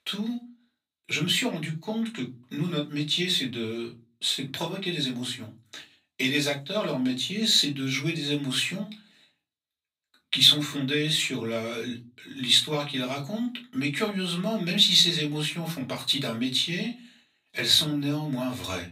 je me suis rendu compte que nous, notre métier, c'est de c'est de provoquer des émotions. Et les acteurs, leur métier, c'est de jouer des émotions qui sont fondées sur la l'histoire qu'ils racontent. Mais curieusement, même si ces émotions font partie d'un métier, elles sont néanmoins vraies.